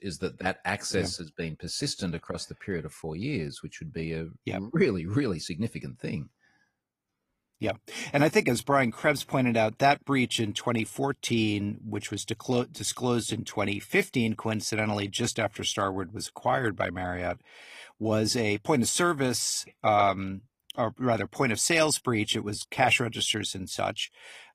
is that that access yep. has been persistent across the period of four years, which would be a yep. really really significant thing. Yeah, and I think as Brian Krebs pointed out, that breach in twenty fourteen, which was di- disclosed in twenty fifteen, coincidentally just after Starwood was acquired by Marriott, was a point of service, um, or rather, point of sales breach. It was cash registers and such.